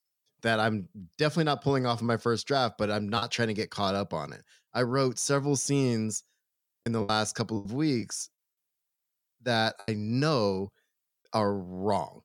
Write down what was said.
that I'm definitely not pulling off in my first draft, but I'm not trying to get caught up on it. I wrote several scenes in the last couple of weeks that I know are wrong,